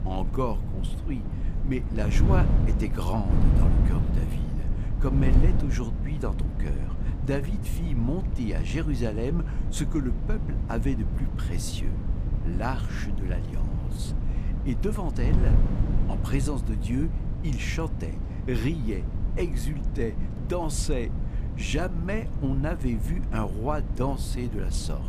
encore construit. Mais la joie était grande dans le cœur de David, comme elle l'est aujourd'hui dans ton cœur. David fit monter à Jérusalem ce que le peuple avait de plus précieux, l'arche de l'Alliance. Et devant elle, en présence de Dieu, il chantait, riait, exultait, dansait. Jamais on n'avait vu un roi danser de la